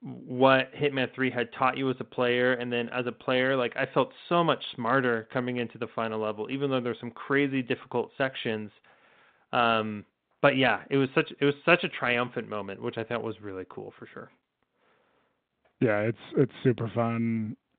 what hitman 3 had taught you as a player and then as a player like i felt so much smarter coming into the final level even though there's some crazy difficult sections um but yeah it was such it was such a triumphant moment which i thought was really cool for sure yeah it's it's super fun